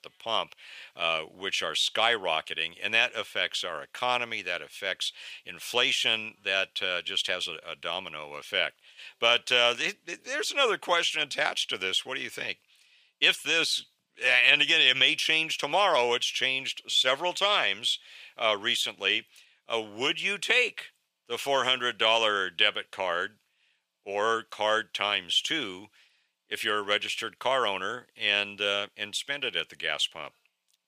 the pump, uh, which are skyrocketing, and that affects our economy, that affects inflation, that uh, just has a, a domino effect. But uh, th- th- there's another question attached to this. What do you think? If this and again, it may change tomorrow. It's changed several times uh, recently. Uh, would you take the four hundred dollar debit card or card times two if you're a registered car owner and uh, and spend it at the gas pump?